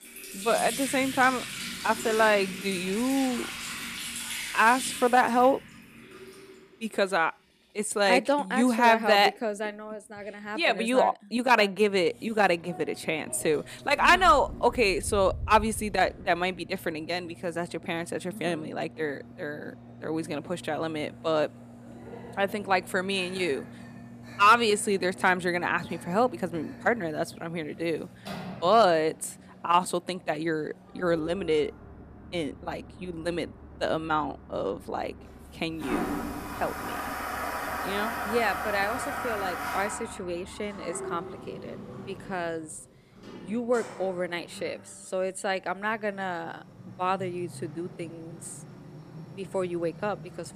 but at the same time i feel like do you ask for that help because i it's like i don't you ask have for that, help that because i know it's not gonna happen yeah but you that? you gotta give it you gotta give it a chance too like mm-hmm. i know okay so obviously that that might be different again because that's your parents that's your mm-hmm. family like they're they're they're always gonna push that limit but i think like for me and you obviously there's times you're gonna ask me for help because i'm a partner that's what i'm here to do but i also think that you're you're limited in like you limit the amount of like, can you help me? You know, yeah. But I also feel like our situation is complicated because you work overnight shifts. So it's like I'm not gonna bother you to do things before you wake up because